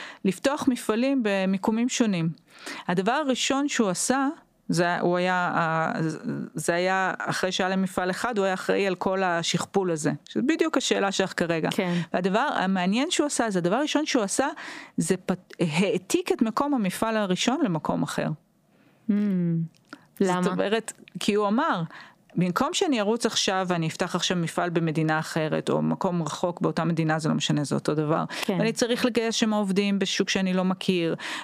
לפתוח מפעלים במיקומים שונים. הדבר הראשון שהוא עשה, זה, הוא היה, זה היה, אחרי שהיה להם מפעל אחד, הוא היה אחראי על כל השכפול הזה. שזו בדיוק השאלה שלך כרגע. כן. הדבר המעניין שהוא עשה, זה הדבר הראשון שהוא עשה, זה פת, העתיק את מקום המפעל הראשון למקום אחר. Mm. למה? זאת אומרת, כי הוא אמר, במקום שאני ארוץ עכשיו ואני אפתח עכשיו מפעל במדינה אחרת, או מקום רחוק באותה מדינה, זה לא משנה, זה אותו דבר. כן. ואני צריך לגייס שם עובדים בשוק שאני לא מכיר,